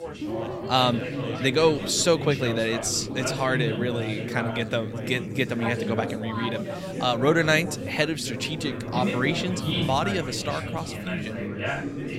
um they go so quickly that it's it's hard to really kind of get them get get them when you have to go back and reread them. Uh Rotonite, head of strategic operations, body of a star crossed fusion.